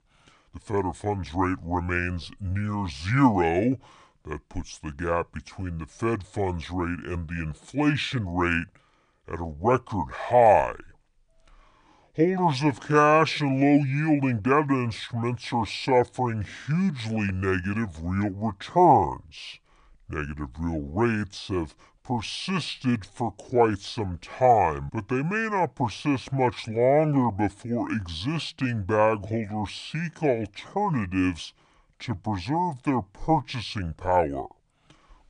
The Federal Fund's rate remains near zero. That puts the gap between the Fed Fund's rate and the inflation rate at a record high. Holders of cash and low yielding debt instruments are suffering hugely negative real returns. Negative real rates have persisted for quite some time, but they may not persist much longer before existing bag holders seek alternatives to preserve their purchasing power.